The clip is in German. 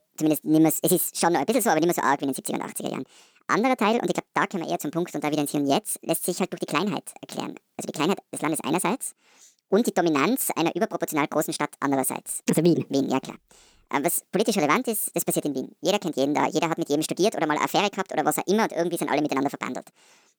zumindest nicht mehr so, es ist schon noch ein bisschen so, aber nicht mehr so arg wie in den 70er und 80er Jahren. Anderer Teil, und ich glaube, da kommen wir eher zum Punkt und da wieder ins Hier und Jetzt, lässt sich halt durch die Kleinheit erklären. Also die Kleinheit des Landes einerseits. Und die Dominanz einer überproportional großen Stadt andererseits. Also Wien. Wien, ja klar. Was politisch relevant ist, das passiert in Wien. Jeder kennt jeden da. Jeder hat mit jedem studiert oder mal eine Affäre gehabt oder was auch immer und irgendwie sind alle miteinander verbandelt.